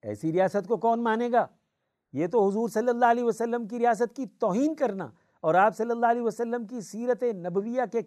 ایسی ریاست کو کون مانے گا یہ تو حضور صلی اللہ علیہ وسلم کی ریاست کی توہین کرنا اور آپ صلی اللہ علیہ وسلم کی سیرت نبویہ کے